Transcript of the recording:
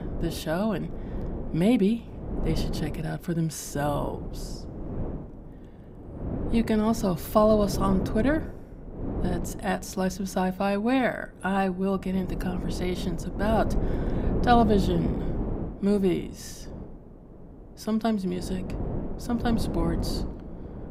the show and maybe they should check it out for themselves. You can also follow us on Twitter. That's at SliceofSciFi, where I will get into conversations about television, movies, sometimes music, sometimes sports,